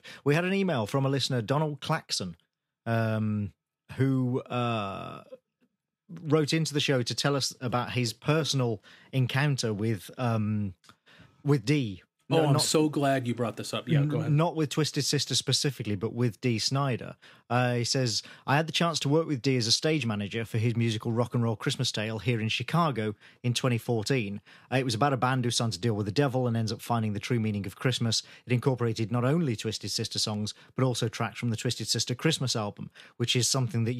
We had an email from a listener Donald Claxon um, who uh, wrote into the show to tell us about his personal encounter with um with D no, oh, I'm not, so glad you brought this up. Yeah, n- go ahead. Not with Twisted Sister specifically, but with Dee Snyder. Uh, he says, I had the chance to work with Dee as a stage manager for his musical Rock and Roll Christmas Tale here in Chicago in 2014. Uh, it was about a band who starting to deal with the devil and ends up finding the true meaning of Christmas. It incorporated not only Twisted Sister songs, but also tracks from the Twisted Sister Christmas album, which is something that